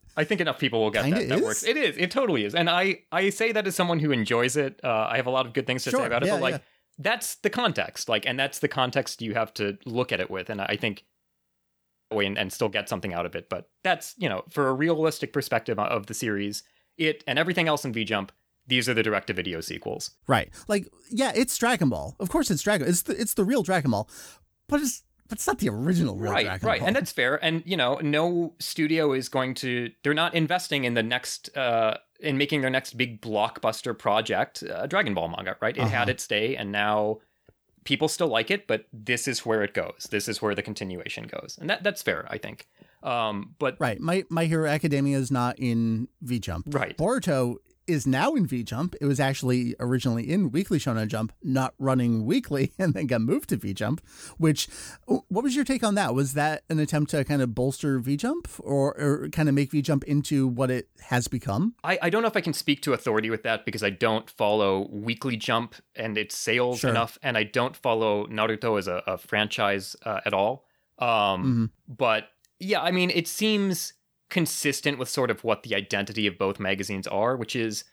i think enough people will get that is? that works it is it totally is and i i say that as someone who enjoys it uh i have a lot of good things sure. to say about yeah, it but yeah. like that's the context like and that's the context you have to look at it with and i think that way and, and still get something out of it but that's you know for a realistic perspective of the series it and everything else in v-jump these are the direct to video sequels. Right. Like yeah, it's Dragon Ball. Of course it's Dragon Ball. It's the, it's the real Dragon Ball. But it's but it's not the original real right, Dragon right. Ball. Right. And that's fair. And you know, no studio is going to they're not investing in the next uh in making their next big blockbuster project a uh, Dragon Ball manga, right? It uh-huh. had its day and now people still like it, but this is where it goes. This is where the continuation goes. And that that's fair, I think. Um but Right. My my hero academia is not in V jump. Right. Borto is now in V Jump. It was actually originally in Weekly Shonen Jump, not running weekly, and then got moved to V Jump. Which, what was your take on that? Was that an attempt to kind of bolster V Jump or, or kind of make V Jump into what it has become? I, I don't know if I can speak to authority with that because I don't follow Weekly Jump and its sales sure. enough, and I don't follow Naruto as a, a franchise uh, at all. Um, mm-hmm. But yeah, I mean, it seems consistent with sort of what the identity of both magazines are which is